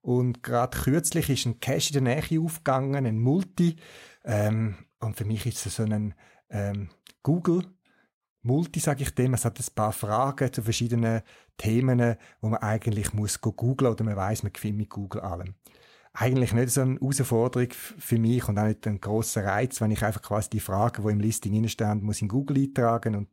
Und gerade kürzlich ist ein Cache in der Nähe aufgegangen, ein Multi. Ähm, und für mich ist es so ein ähm, Google-Multi, sage ich dem. Es hat ein paar Fragen zu verschiedenen Themen, wo man eigentlich googeln muss oder man weiß, man mit Google allem eigentlich nicht so eine Herausforderung für mich und auch nicht ein großer Reiz, wenn ich einfach quasi die Fragen, die im Listing muss in Google eintragen und